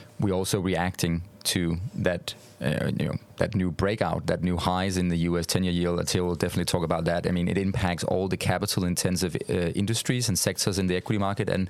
we're also reacting to that uh, you know that new breakout, that new highs in the U.S. ten-year yield. I'll we'll definitely talk about that. I mean, it impacts all the capital-intensive uh, industries and sectors in the equity market. And